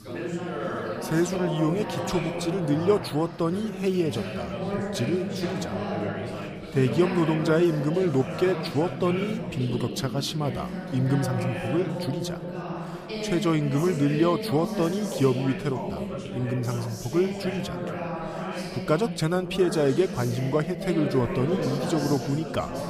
세수를 이용해 기초복지를 늘려주었더니 해이해졌다. 복지를 줄이자. 대기업 노동자의 임금을 높게 주었더니 빈부격차가 심하다. 임금상승폭을 줄이자. 최저임금을 늘려주었더니 기업이 위태롭다. 임금 상승폭을 줄이자 국가적 재난 피해자에게 관심과 혜택을 주었더니 이기적으로 구니까